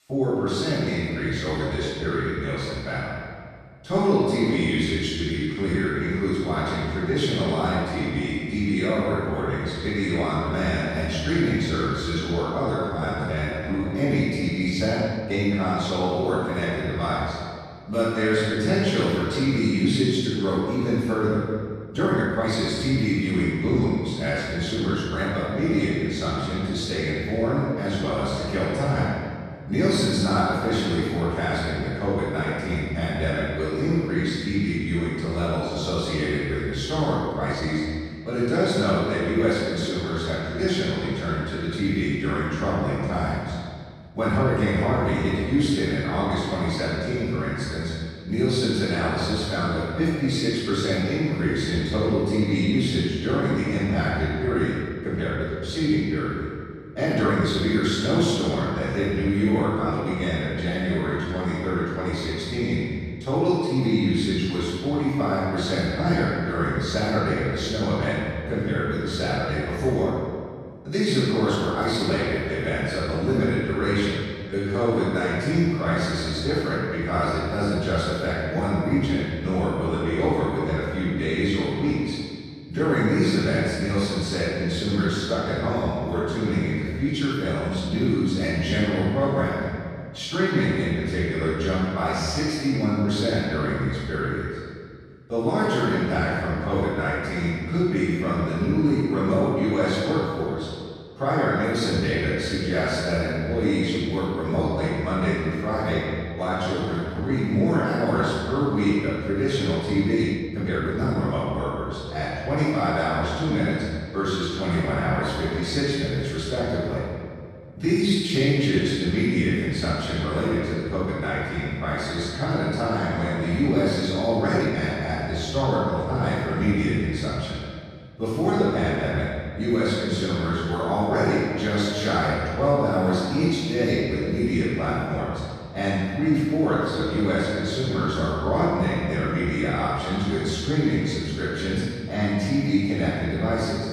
104% increase over this period, Nielsen found. Total TV usage, to be clear, includes watching traditional live TV, DVR recordings, video on demand, and streaming services or other content through any TV set, game console, or connected device. But there's potential for TV usage to grow even further. During a crisis, TV viewing booms as consumers ramp up media consumption to stay informed as well as to kill time. Nielsen's not officially forecasting the COVID 19 pandemic will increase TV viewing to levels associated with historical crises, but it does note that U.S. consumers have traditionally turned to the TV during troubling times. When Hurricane Harvey hit Houston in August 2017, for instance, Nielsen's analysis found a 56% increase in total TV usage during the impacted period compared with the preceding period. And during the severe snowstorm that hit New York on the weekend of January 23, 2016, total TV usage was 45% higher during the Saturday of the snow event compared with the Saturday before. These, of course, were isolated events of a limited duration. The COVID 19 crisis is different because it doesn't just affect one region, nor will it be over within a few days or weeks. During these events, Nielsen said consumers stuck at home were tuning into feature films, news, and general programming. Streaming, in particular, jumped by 61% during these periods. The larger impact from COVID 19 could be from the newly remote U.S. workforce. Prior Nielsen data suggests that employees who work remotely Monday through Friday watch over three more hours per week of traditional TV compared with non remote workers at 25 hours 2 minutes versus 21 hours 56 minutes, respectively. These changes to media consumption related to the COVID-19 crisis come at a time when the U.S. is already an at historical high for media consumption. Before the pandemic, U.S. consumers were already just shy of 12 hours each day with media platforms, and three-fourths of U.S. consumers are broadening their media options with streaming subscriptions and TV-connected devices.